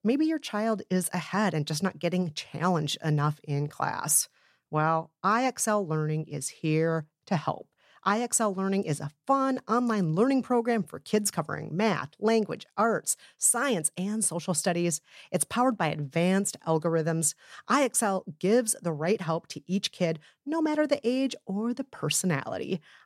maybe your child is ahead and just not getting challenged enough in class. Well, IXL Learning is here to help. IXL Learning is a fun online learning program for kids covering math, language, arts, science, and social studies. It's powered by advanced algorithms. IXL gives the right help to each kid, no matter the age or the personality.